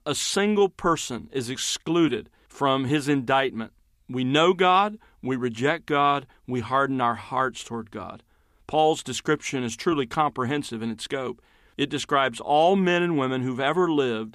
a single person is excluded from his indictment. We know God, we reject God, we harden our hearts toward God. Paul's description is truly comprehensive in its scope. It describes all men and women who've ever